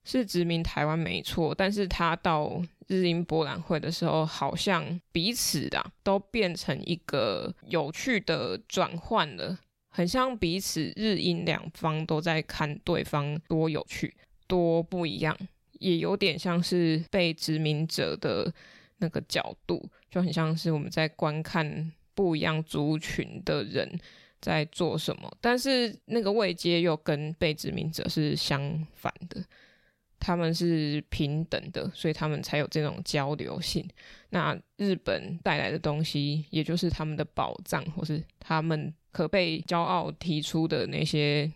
是殖民台湾没错，但是他到日英博览会的时候，好像彼此啊都变成一个有趣的转换了，很像彼此日英两方都在看对方多有趣、多不一样，也有点像是被殖民者的那个角度，就很像是我们在观看不一样族群的人在做什么，但是那个位阶又跟被殖民者是相反的。他们是平等的，所以他们才有这种交流性。那日本带来的东西，也就是他们的宝藏，或是他们可被骄傲提出的那些